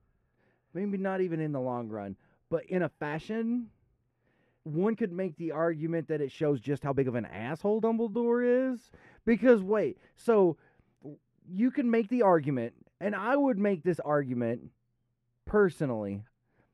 maybe not even in the long run, but in a fashion, one could make the argument that it shows just how big of an asshole Dumbledore is because wait, so you can make the argument, and I would make this argument personally.